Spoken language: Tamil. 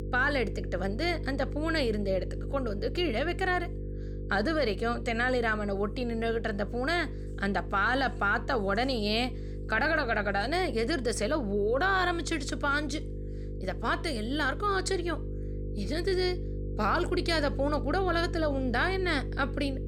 பால் எடுத்துக்கிட்டு வந்து அந்த பூனை இருந்த இடத்துக்கு கொண்டு வந்து கீழே வைக்கிறாரு அது வரைக்கும் தெனாலிராமனை ஒட்டி நின்றுகிட்டு இருந்த பூனை அந்த பாலை பார்த்த உடனேயே கடகட கடகடான்னு எதிர் திசையில் ஓட ஆரம்பிச்சிடுச்சு பாஞ்சு இதை பார்த்த எல்லாருக்கும் ஆச்சரியம் எது பால் குடிக்காத பூனை கூட உலகத்தில் உண்டா என்ன